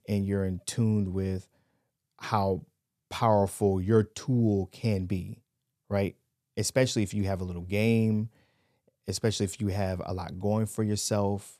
and you're in tuned with how powerful your tool can be right especially if you have a little game especially if you have a lot going for yourself